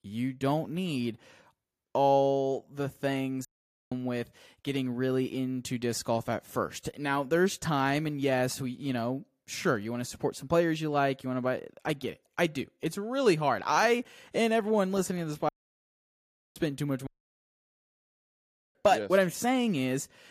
You don't need all the things come with getting really into disc golf at first. Now there's time and yes, we you know Sure, you want to support some players you like, you want to buy I get it. I do. It's really hard. I and everyone listening to this podcast spent too much money But yes. what I'm saying is,